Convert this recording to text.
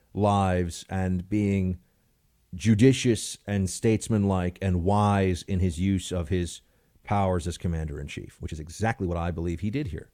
lives and being judicious and statesmanlike and wise in his use of his powers as commander in chief, which is exactly what I believe he did here.